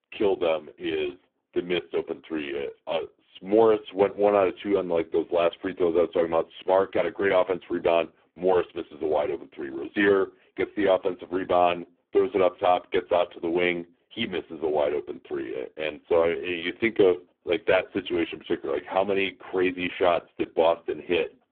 kill them is the missed open three. Uh, uh, Morris went one out of two on like those last free throws I was talking about. Smart got a great offensive rebound. Morris misses a wide open three. Rozier gets the offensive rebound, throws it up top, gets out to the wing. He misses a wide open three. And so uh, you think of, like that situation in particular, like how many crazy shots did Boston hit